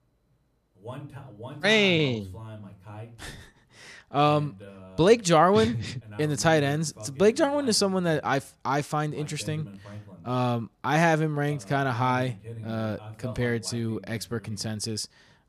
Rain. um, Blake Jarwin in the tight ends. Blake Jarwin is someone that I I find interesting. Um, I have him ranked kind of high. Uh, compared to expert consensus uh,